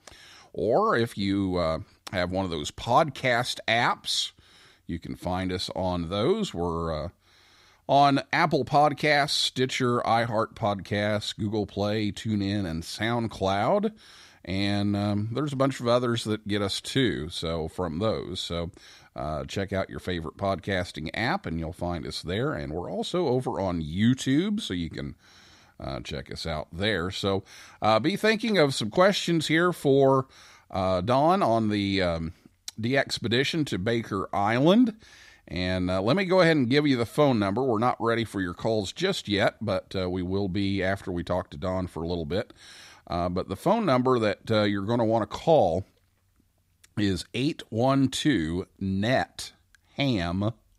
Or if you uh, have one of those podcast apps, you can find us on those. We're... Uh, on Apple Podcasts, Stitcher, iHeart Podcasts, Google Play, TuneIn, and SoundCloud, and um, there's a bunch of others that get us too. So from those, so uh, check out your favorite podcasting app, and you'll find us there. And we're also over on YouTube, so you can uh, check us out there. So uh, be thinking of some questions here for uh, Don on the um, the expedition to Baker Island. And uh, let me go ahead and give you the phone number. We're not ready for your calls just yet, but uh, we will be after we talk to Don for a little bit. Uh, but the phone number that uh, you're going to want to call is 812-NET-HAM1.